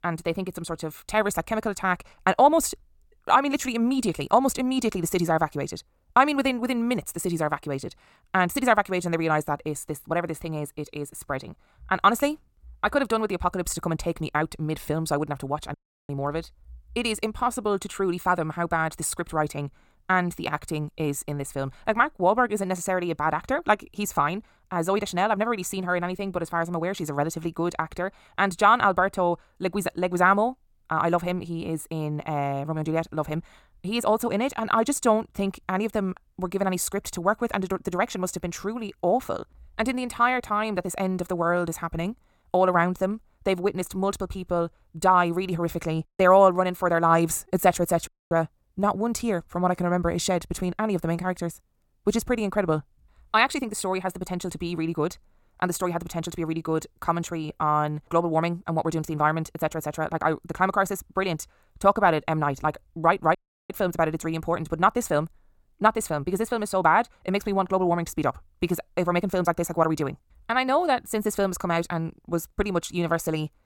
and they think it's some sort of terrorist, like chemical attack, and almost I mean literally immediately almost immediately the cities are evacuated i mean within within minutes, the cities are evacuated, and cities are evacuated, and they realize that' it's this whatever this thing is, it is spreading and honestly. I could have done with the apocalypse to come and take me out mid film so I wouldn't have to watch any more of it. It is impossible to truly fathom how bad the script writing and the acting is in this film. Like, Mark Wahlberg isn't necessarily a bad actor. Like, he's fine. Uh, Zoe Deschanel, I've never really seen her in anything, but as far as I'm aware, she's a relatively good actor. And John Alberto Leguiz- Leguizamo. Uh, i love him he is in uh, romeo and juliet love him he is also in it and i just don't think any of them were given any script to work with and the, the direction must have been truly awful. and in the entire time that this end of the world is happening all around them they've witnessed multiple people die really horrifically they're all running for their lives etc cetera, etc. Cetera not one tear from what i can remember is shed between any of the main characters which is pretty incredible. i actually think the story has the potential to be really good and the story had the potential to be a really good commentary on global warming and what we're doing to the environment etc etc like I, the climate crisis brilliant talk about it m night like write write films about it it's really important but not this film not this film because this film is so bad it makes me want global warming to speed up because. If we're making films like this, like, what are we doing? And I know that since this film has come out and was pretty much universally,